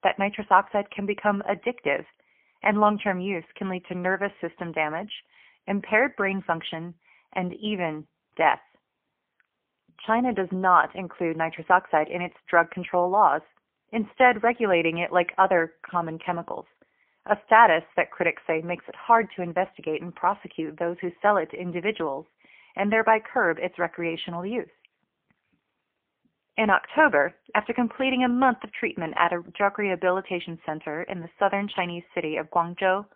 that nitrous oxide can become addictive, and long term use can lead to nervous system damage, impaired brain function, and even death. China does not include nitrous oxide in its drug control laws, instead, regulating it like other common chemicals. A status that critics say makes it hard to investigate and prosecute those who sell it to individuals and thereby curb its recreational use. In October, after completing a month of treatment at a drug rehabilitation center in the southern Chinese city of Guangzhou,